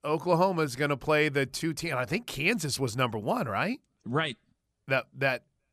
Oklahoma is going to play the two teams. I think Kansas was number one, right? Right. That that